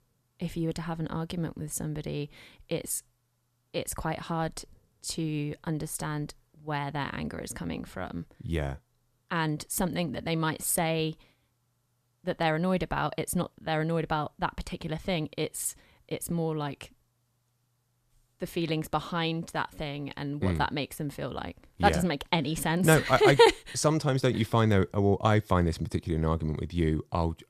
if you were to have an argument with somebody, it's it's quite hard to understand where their anger is coming from. Yeah. And something that they might say that they're annoyed about, it's not they're annoyed about that particular thing. It's it's more like the feelings behind that thing and what mm. that makes them feel like. That yeah. doesn't make any sense. no, I, I, sometimes don't you find though? Well, I find this particularly in an argument with you. I'll,